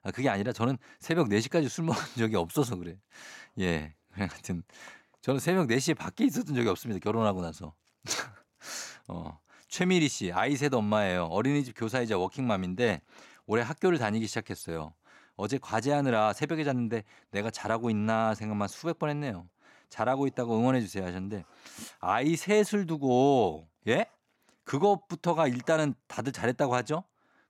그게 아니라 저는 새벽 (4시까지) 술 먹은 적이 없어서 그래 예 하여튼 저는 새벽 (4시에) 밖에 있었던 적이 없습니다 결혼하고 나서 어 최미리 씨 아이셋 엄마예요. 어린이집 교사이자 워킹맘인데 올해 학교를 다니기 시작했어요. 어제 과제하느라 새벽에 잤는데 내가 잘하고 있나 생각만 수백 번 했네요. 잘하고 있다고 응원해 주세요 하셨는데 아이 셋을 두고 예 그것부터가 일단은 다들 잘했다고 하죠.